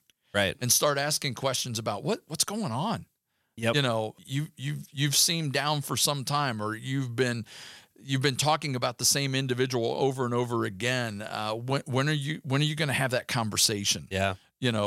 right and start asking questions about what what's going on Yeah, you know you you've, you've seemed down for some time or you've been you've been talking about the same individual over and over again uh, when, when are you when are you going to have that conversation yeah you